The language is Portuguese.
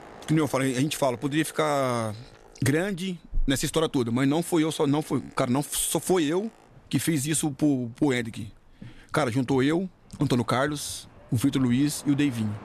é que eu falo, a gente fala, poderia ficar grande nessa história toda, mas não foi eu só, não foi, cara, não f- só foi eu que fiz isso pro o Cara, juntou eu, Antônio Carlos, o Vitor Luiz e o Davinho.